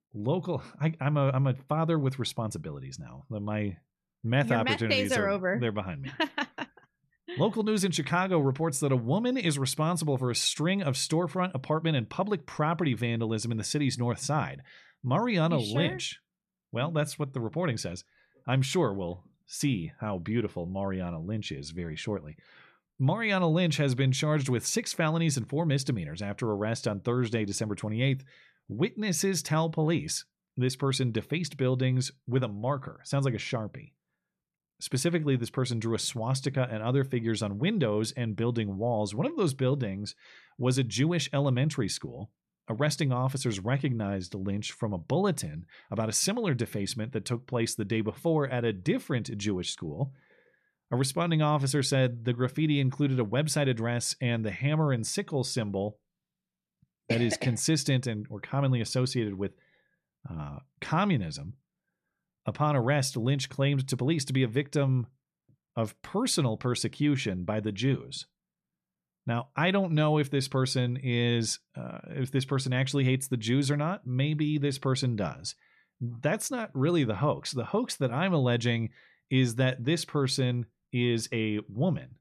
local I, i'm a i'm a father with responsibilities now my meth Your opportunities meth days are, are over they're behind me local news in chicago reports that a woman is responsible for a string of storefront apartment and public property vandalism in the city's north side mariana sure? lynch well that's what the reporting says I'm sure we'll see how beautiful Mariana Lynch is very shortly. Mariana Lynch has been charged with six felonies and four misdemeanors after arrest on Thursday, December 28th. Witnesses tell police this person defaced buildings with a marker. Sounds like a Sharpie. Specifically, this person drew a swastika and other figures on windows and building walls. One of those buildings was a Jewish elementary school. Arresting officers recognized Lynch from a bulletin about a similar defacement that took place the day before at a different Jewish school. A responding officer said the graffiti included a website address and the hammer and sickle symbol that is consistent and or commonly associated with uh, communism. Upon arrest, Lynch claimed to police to be a victim of personal persecution by the Jews. Now I don't know if this person is uh, if this person actually hates the Jews or not. Maybe this person does. That's not really the hoax. The hoax that I'm alleging is that this person is a woman,